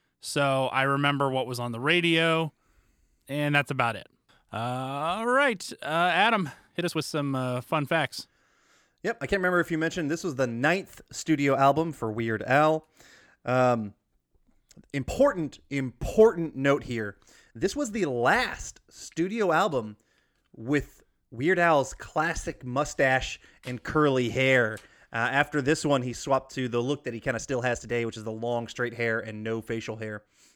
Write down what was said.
So I remember what was on the radio and that's about it. Uh, all right. Uh, Adam hit us with some, uh, fun facts. Yep. I can't remember if you mentioned this was the ninth studio album for weird Al. Um, Important, important note here. This was the last studio album with Weird Al's classic mustache and curly hair. Uh, after this one, he swapped to the look that he kind of still has today, which is the long, straight hair and no facial hair.